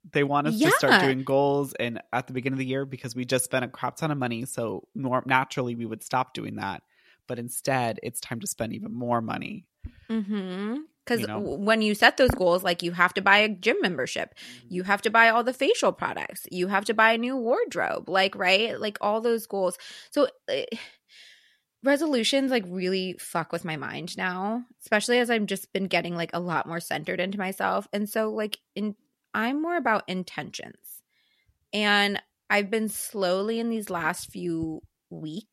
they want us yeah. to start doing goals and at the beginning of the year because we just spent a crap ton of money so more- naturally we would stop doing that but instead it's time to spend even more money Mhm cuz you know? w- when you set those goals like you have to buy a gym membership, mm-hmm. you have to buy all the facial products, you have to buy a new wardrobe, like right? Like all those goals. So uh, resolutions like really fuck with my mind now, especially as I've just been getting like a lot more centered into myself and so like in I'm more about intentions. And I've been slowly in these last few